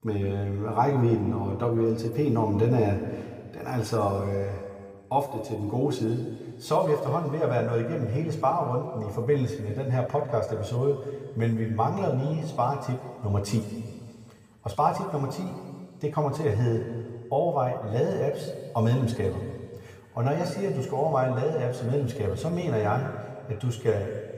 med, med rækkevidden, og WLTP-normen, den er, den er altså øh, ofte til den gode side så er vi efterhånden ved at være nået igennem hele sparerunden i forbindelse med den her podcast episode, men vi mangler lige sparetip nummer 10. Og sparetip nummer 10, det kommer til at hedde overvej lade og medlemskaber. Og når jeg siger, at du skal overveje lade apps og medlemskaber, så mener jeg, at du skal